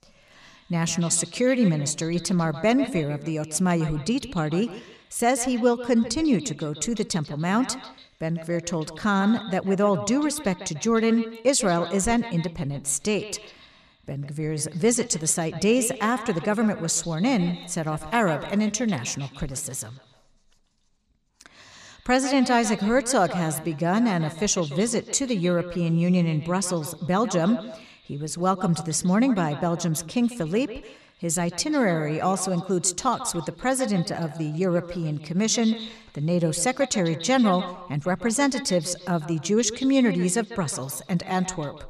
National Security Minister Itamar Ben-Gvir of the Otzma Yehudit party says he will continue to go to the Temple Mount. Ben-Gvir told Khan that with all due respect to Jordan, Israel is an independent state. Ben-Gvir's visit to the site days after the government was sworn in set off Arab and international criticism. President Isaac Herzog has begun an official visit to the European Union in Brussels, Belgium. He was welcomed this morning by Belgium's King Philippe. His itinerary also includes talks with the President of the European Commission, the NATO Secretary General, and representatives of the Jewish communities of Brussels and Antwerp.